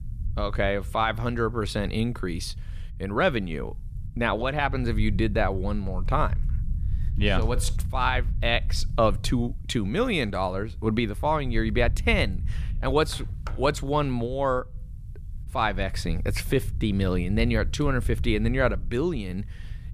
okay a 500% increase in revenue now what happens if you did that one more time yeah so what's 5x of 2 2 million dollars would be the following year you'd be at 10 and what's what's one more Five xing, it's fifty million. Then you're at two hundred fifty, and then you're at a billion